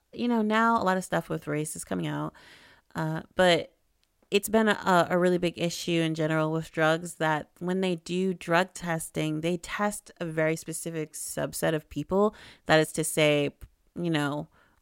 you know now a lot of stuff with race is coming out uh but it's been a, a really big issue in general with drugs that when they do drug testing, they test a very specific subset of people. That is to say, you know,